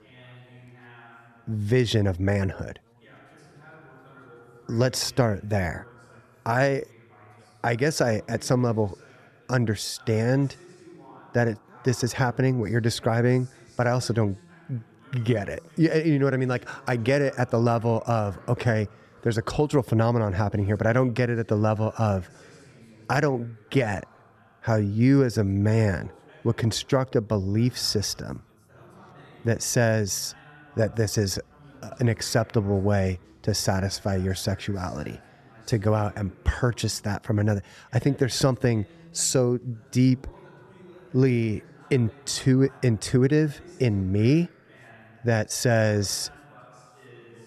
vision of manhood. Let's start there. I I guess I at some level understand that it, this is happening what you're describing, but I also don't get it you, you know what i mean like i get it at the level of okay there's a cultural phenomenon happening here but i don't get it at the level of i don't get how you as a man would construct a belief system that says that this is an acceptable way to satisfy your sexuality to go out and purchase that from another i think there's something so deeply intu- intuitive in me that says